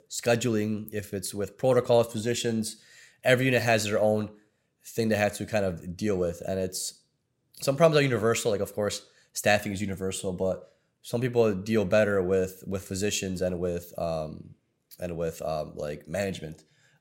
scheduling, if it's with protocol physicians. Every unit has their own thing they have to kind of deal with, and it's some problems are universal. Like, of course, staffing is universal, but some people deal better with with physicians and with um, and with um, like management.